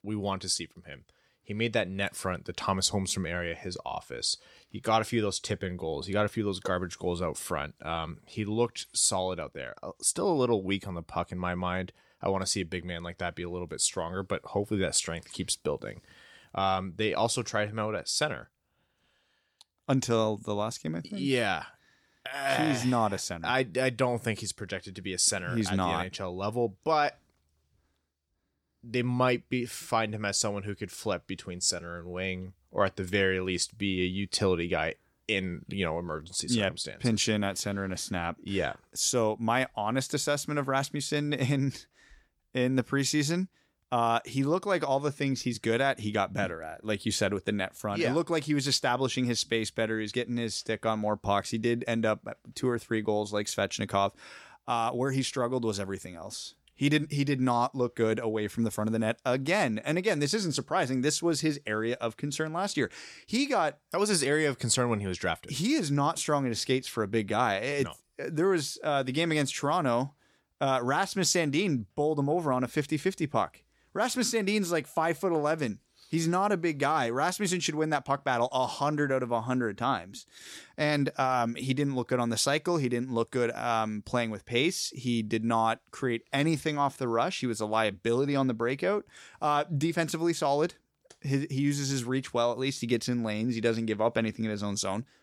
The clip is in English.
we want to see from him he made that net front the thomas holmes area his office he got a few of those tip in goals he got a few of those garbage goals out front um, he looked solid out there uh, still a little weak on the puck in my mind i want to see a big man like that be a little bit stronger but hopefully that strength keeps building um, they also tried him out at center until the last game i think yeah uh, he's not a center. I, I don't think he's projected to be a center he's at not. the NHL level, but they might be find him as someone who could flip between center and wing, or at the very least be a utility guy in you know emergency yep. circumstances. Pinch in at center and a snap. Yeah. So my honest assessment of Rasmussen in in the preseason. Uh, he looked like all the things he's good at. He got better at, like you said, with the net front, yeah. it looked like he was establishing his space better. He's getting his stick on more pucks. He did end up at two or three goals like Svechnikov, uh, where he struggled was everything else. He didn't, he did not look good away from the front of the net again. And again, this isn't surprising. This was his area of concern last year. He got, that was his area of concern when he was drafted. He is not strong in his skates for a big guy. It's, no. There was uh the game against Toronto, uh, Rasmus Sandin bowled him over on a 50, 50 puck. Rasmus Sandin's like five foot eleven. He's not a big guy. Rasmussen should win that puck battle a hundred out of a hundred times, and um, he didn't look good on the cycle. He didn't look good um, playing with pace. He did not create anything off the rush. He was a liability on the breakout. Uh, defensively solid. He, he uses his reach well. At least he gets in lanes. He doesn't give up anything in his own zone,